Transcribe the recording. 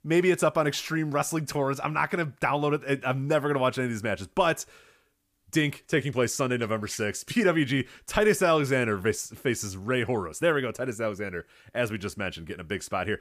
Maybe it's up on Extreme Wrestling Tours. I'm not going to download it. I'm never going to watch any of these matches. But. Dink taking place Sunday, November 6th. PWG. Titus Alexander faces Ray Horos. There we go. Titus Alexander, as we just mentioned, getting a big spot here.